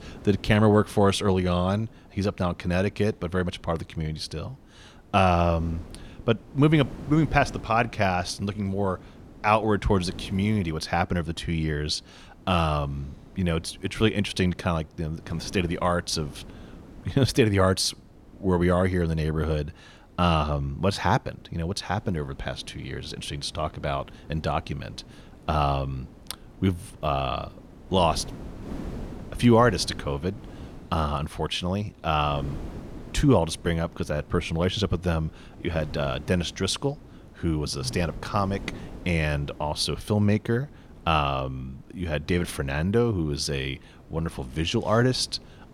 did camera work for us early on he's up now in connecticut but very much part of the community still um, but moving up moving past the podcast and looking more outward towards the community what's happened over the two years um, you know, it's it's really interesting, to kind of like the you know, kind of state of the arts of, you know, state of the arts where we are here in the neighborhood. Um, what's happened? You know, what's happened over the past two years is interesting to talk about and document. Um, we've uh, lost a few artists to COVID, uh, unfortunately. Um, two I'll just bring up because I had a personal relationship with them. You had uh, Dennis Driscoll, who was a stand-up comic and also filmmaker. Um, you had david fernando who is a wonderful visual artist